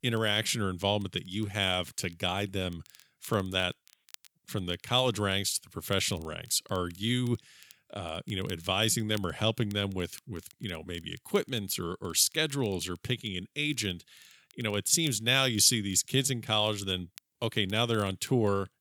interaction or involvement that you have to guide them from that? From the college ranks to the professional ranks, are you, uh, you know, advising them or helping them with, with you know maybe equipment or, or schedules or picking an agent? You know, it seems now you see these kids in college, then okay, now they're on tour